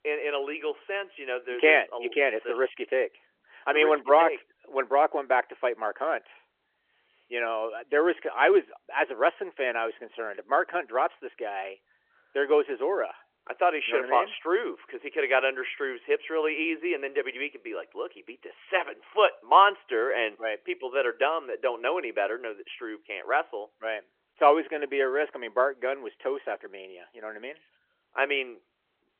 in, in a legal sense? You know, there, you can't, there's a, you can't, it's, a risky it's the risk you take. I mean, when Brock, take. when Brock went back to fight Mark Hunt, you know, there was, I was, as a wrestling fan, I was concerned if Mark Hunt drops this guy, there goes his aura. I thought he you know should have fought mean? Struve because he could have got under Struve's hips really easy. And then WWE could be like, look, he beat this seven foot monster. And right. people that are dumb that don't know any better know that Struve can't wrestle. Right. It's always going to be a risk. I mean, Bart Gunn was toast after Mania, you know what I mean? I mean,